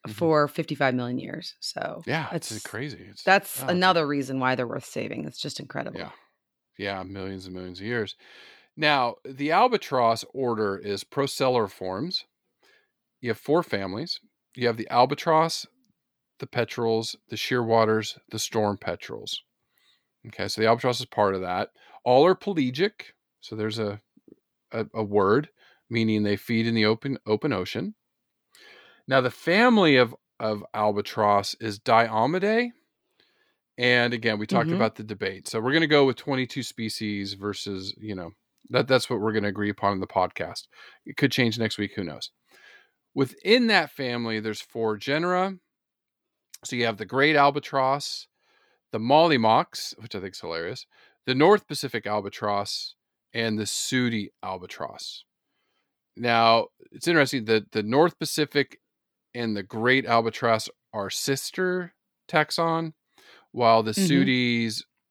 for 55 million years. So yeah, that's, it's crazy. It's, that's wow. another reason why they're worth saving. It's just incredible. Yeah. Yeah. Millions and millions of years. Now the albatross order is procellar forms. You have four families. You have the albatross, the petrels, the shearwaters, the storm petrels. Okay. So the albatross is part of that. All are pelagic. So there's a. A, a word meaning they feed in the open open ocean now the family of of albatross is diomede and again we talked mm-hmm. about the debate so we're going to go with 22 species versus you know that that's what we're going to agree upon in the podcast it could change next week who knows within that family there's four genera so you have the great albatross the molly which i think is hilarious the north pacific albatross and the sooty albatross. Now it's interesting that the North Pacific and the great albatross are sister taxon, while the mm-hmm. sooties